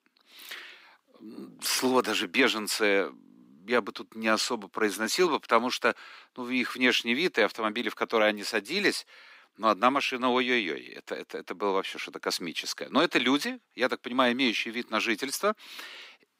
Слово даже беженцы я бы тут не особо произносил бы, потому что ну, их внешний вид и автомобили, в которые они садились. Но одна машина, ой-ой-ой, это, это, это было вообще что-то космическое. Но это люди, я так понимаю, имеющие вид на жительство.